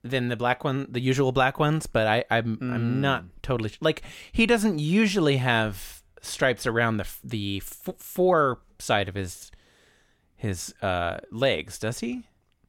than the black one the usual black ones but I, I'm, mm-hmm. I'm not totally sure like he doesn't usually have stripes around the, the f- fore side of his his uh, legs does he